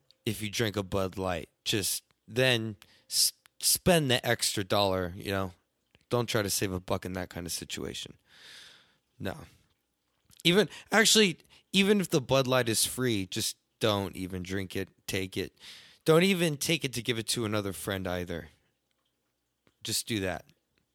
if you drink a Bud Light. Just then spend the extra dollar, you know. Don't try to save a buck in that kind of situation. No. Even actually even if the Bud Light is free, just don't even drink it, take it. Don't even take it to give it to another friend either. Just do that.